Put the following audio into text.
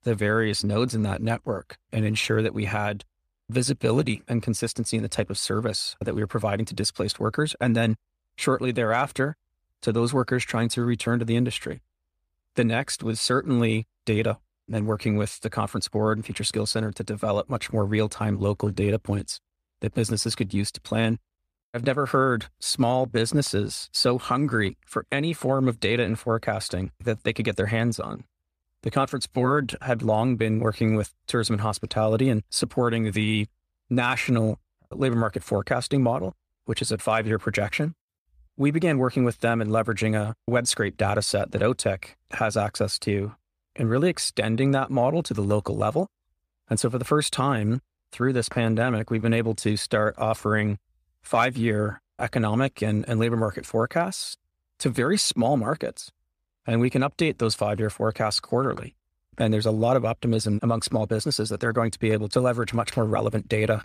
the various nodes in that network and ensure that we had visibility and consistency in the type of service that we were providing to displaced workers. And then, shortly thereafter, to those workers trying to return to the industry. The next was certainly data and working with the Conference Board and Future Skills Center to develop much more real time local data points that businesses could use to plan. I've never heard small businesses so hungry for any form of data and forecasting that they could get their hands on. The conference board had long been working with tourism and hospitality and supporting the national labor market forecasting model, which is a five year projection. We began working with them and leveraging a web scrape data set that OTEC has access to and really extending that model to the local level. And so for the first time through this pandemic, we've been able to start offering. Five year economic and, and labor market forecasts to very small markets. And we can update those five year forecasts quarterly. And there's a lot of optimism among small businesses that they're going to be able to leverage much more relevant data